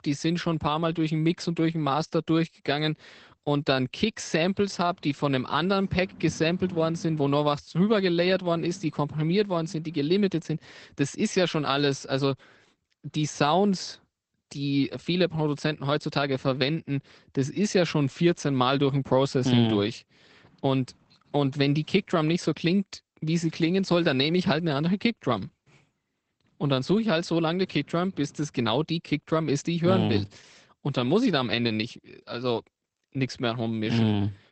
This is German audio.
die sind schon ein paar Mal durch den Mix und durch den Master durchgegangen und dann Kick-Samples habe, die von einem anderen Pack gesampelt worden sind, wo noch was drüber gelayert worden ist, die komprimiert worden sind, die gelimited sind, das ist ja schon alles, also die Sounds, die viele Produzenten heutzutage verwenden, das ist ja schon 14 Mal durch den Processing mhm. durch. Und, und wenn die Kick-Drum nicht so klingt, wie sie klingen soll, dann nehme ich halt eine andere Kick-Drum. Und dann suche ich halt so lange eine Kickdrum, bis das genau die Kickdrum ist, die ich hören mhm. will. Und dann muss ich da am Ende nicht, also nichts mehr rummischen. Mhm.